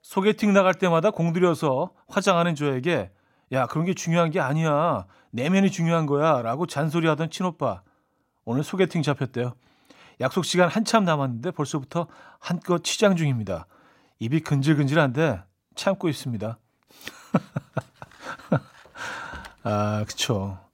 소개팅 나갈 때마다 공들여서 화장하는 저에게 야 그런게 중요한게 아니야 내면이 중요한 거야 라고 잔소리하던 친오빠 오늘 소개팅 잡혔대요 약속시간 한참 남았는데 벌써부터 한껏 치장중입니다 입이 근질근질한데 참고 있습니다 아 그쵸